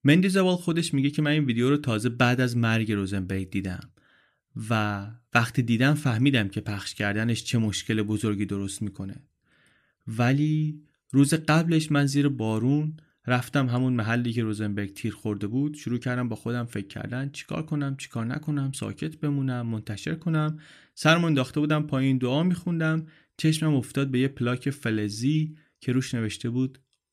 مندی خودش میگه که من این ویدیو رو تازه بعد از مرگ روزم بید دیدم و وقتی دیدم فهمیدم که پخش کردنش چه مشکل بزرگی درست میکنه ولی روز قبلش من زیر بارون رفتم همون محلی که روزنبرگ تیر خورده بود شروع کردم با خودم فکر کردن چیکار کنم چیکار نکنم ساکت بمونم منتشر کنم سر منداخته بودم پایین دعا میخوندم چشمم افتاد به یه پلاک فلزی که روش نوشته بود